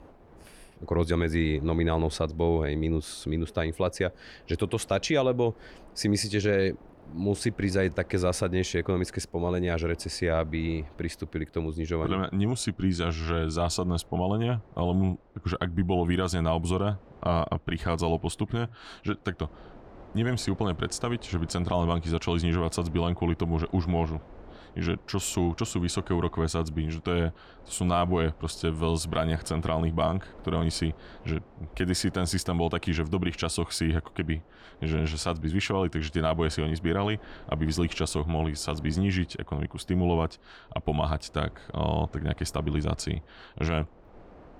ako rozdiel medzi nominálnou a aj minus, minus tá inflácia, že toto stačí, alebo si myslíte, že musí prísť aj také zásadnejšie ekonomické spomalenie až recesia, aby pristúpili k tomu znižovaniu? Nemusí prísť až že zásadné spomalenie, ale mu, akože ak by bolo výrazne na obzore a, a prichádzalo postupne, že takto, neviem si úplne predstaviť, že by centrálne banky začali znižovať sadzby len kvôli tomu, že už môžu že čo sú, čo sú, vysoké úrokové sadzby, že to, je, to, sú náboje proste v zbraniach centrálnych bank, ktoré oni si, že kedysi ten systém bol taký, že v dobrých časoch si ako keby, že, že sadzby zvyšovali, takže tie náboje si oni zbierali, aby v zlých časoch mohli sadzby znížiť, ekonomiku stimulovať a pomáhať tak, no, tak, nejakej stabilizácii, že